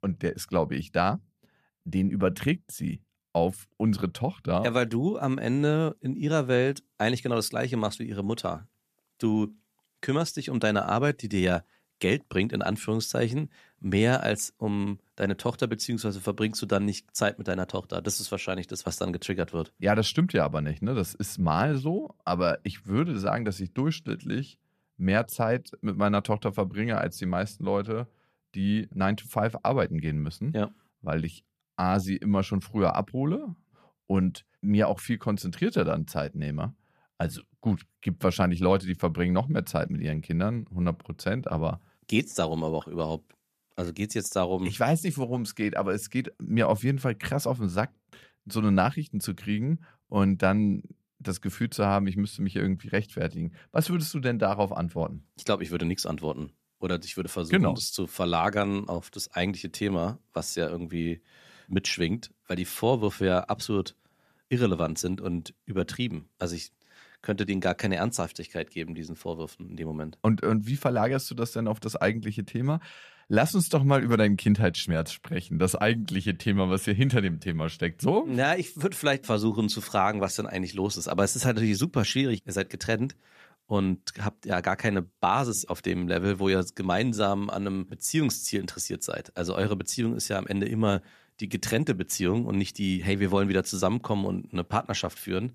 und der ist, glaube ich, da, den überträgt sie auf unsere Tochter. Ja, weil du am Ende in ihrer Welt eigentlich genau das Gleiche machst wie ihre Mutter. Du kümmerst dich um deine Arbeit, die dir ja Geld bringt, in Anführungszeichen, mehr als um deine Tochter, beziehungsweise verbringst du dann nicht Zeit mit deiner Tochter. Das ist wahrscheinlich das, was dann getriggert wird. Ja, das stimmt ja aber nicht. Ne? Das ist mal so. Aber ich würde sagen, dass ich durchschnittlich mehr Zeit mit meiner Tochter verbringe, als die meisten Leute, die 9-to-5 arbeiten gehen müssen. Ja. Weil ich A, sie immer schon früher abhole und mir auch viel konzentrierter dann Zeit nehme. Also gut, gibt wahrscheinlich Leute, die verbringen noch mehr Zeit mit ihren Kindern, 100 Prozent, aber... Geht es darum aber auch überhaupt? Also geht es jetzt darum... Ich weiß nicht, worum es geht, aber es geht mir auf jeden Fall krass auf den Sack, so eine Nachrichten zu kriegen und dann das Gefühl zu haben, ich müsste mich irgendwie rechtfertigen. Was würdest du denn darauf antworten? Ich glaube, ich würde nichts antworten. Oder ich würde versuchen, genau. es zu verlagern auf das eigentliche Thema, was ja irgendwie mitschwingt, weil die Vorwürfe ja absolut irrelevant sind und übertrieben. Also ich... Könnte ihnen gar keine Ernsthaftigkeit geben, diesen Vorwürfen in dem Moment. Und, und wie verlagerst du das denn auf das eigentliche Thema? Lass uns doch mal über deinen Kindheitsschmerz sprechen, das eigentliche Thema, was hier hinter dem Thema steckt. So? Na, ich würde vielleicht versuchen zu fragen, was denn eigentlich los ist. Aber es ist halt natürlich super schwierig. Ihr seid getrennt und habt ja gar keine Basis auf dem Level, wo ihr gemeinsam an einem Beziehungsziel interessiert seid. Also eure Beziehung ist ja am Ende immer. Die getrennte Beziehung und nicht die, hey, wir wollen wieder zusammenkommen und eine Partnerschaft führen.